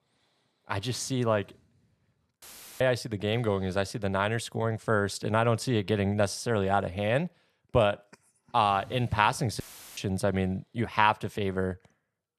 I just see like way I see the game going is I see the Niners scoring first and I don't see it getting necessarily out of hand but uh, in passing situations, I mean, you have to favor